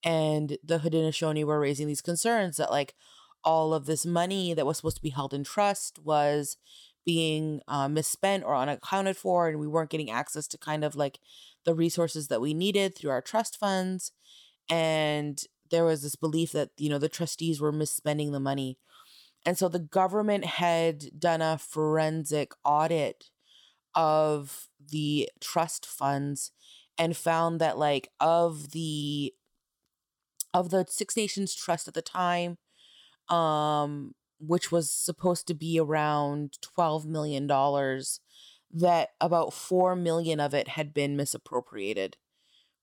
and the Haudenosaunee were raising these concerns that like all of this money that was supposed to be held in trust was being uh misspent or unaccounted for and we weren't getting access to kind of like the resources that we needed through our trust funds and there was this belief that you know the trustees were misspending the money and so the government had done a forensic audit of the trust funds and found that like of the of the six nations trust at the time um which was supposed to be around 12 million dollars that about four million of it had been misappropriated